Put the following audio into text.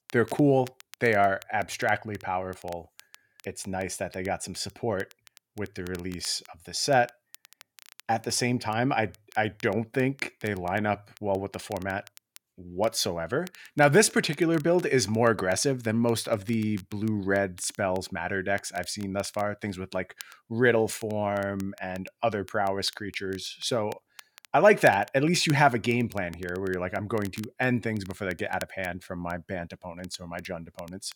They're cool. They are abstractly powerful. It's nice that they got some support with the release of the set. At the same time, I, I don't think they line up well with the format whatsoever. Now, this particular build is more aggressive than most of the blue-red spells matter decks I've seen thus far. Things with like riddle form and other prowess creatures. So, I like that. At least you have a game plan here where you're like, I'm going to end things before they get out of hand from my banned opponents or my jund opponents.